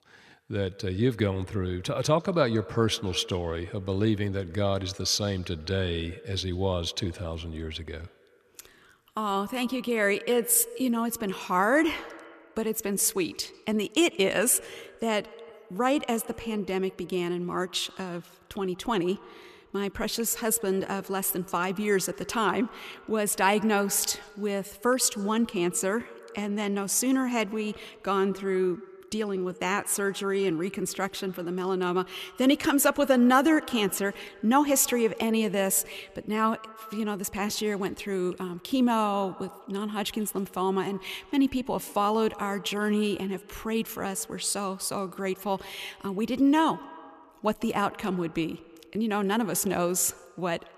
that uh, you've gone through. T- talk about your personal story of believing that God is the same today as he was 2,000 years ago. Oh, thank you, Gary. It's, you know, it's been hard, but it's been sweet. And the it is that right as the pandemic began in March of 2020, my precious husband of less than five years at the time was diagnosed with first one cancer and then no sooner had we gone through dealing with that surgery and reconstruction for the melanoma then he comes up with another cancer no history of any of this but now you know this past year went through um, chemo with non hodgkin's lymphoma and many people have followed our journey and have prayed for us we're so so grateful uh, we didn't know what the outcome would be And you know, none of us knows what